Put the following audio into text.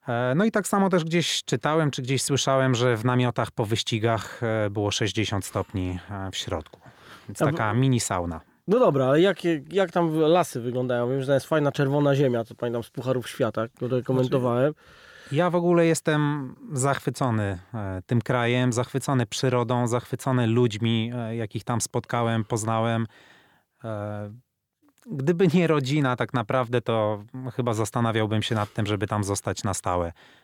No i tak samo też gdzieś czytałem, czy gdzieś słyszałem, że w namiotach po wyścigach było 60 stopni w środku. Więc taka mini sauna. No dobra, ale jak, jak tam lasy wyglądają? Wiem, że jest fajna czerwona ziemia, co pamiętam z Pucharów Świata, które komentowałem. Znaczy, ja w ogóle jestem zachwycony tym krajem, zachwycony przyrodą, zachwycony ludźmi, jakich tam spotkałem, poznałem. Gdyby nie rodzina, tak naprawdę to chyba zastanawiałbym się nad tym, żeby tam zostać na stałe.